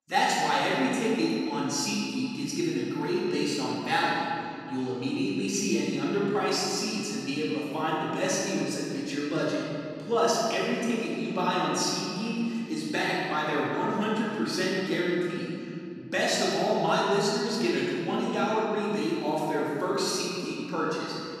That's why every ticket on SeatGeek is given a grade based on value. You'll immediately see any underpriced seats and be able to find the best deals that fit your budget. Plus, every ticket you buy on SeatGeek is backed by their 100% guarantee. Best of all, my listeners get a $20 rebate off their first SeatGeek purchase.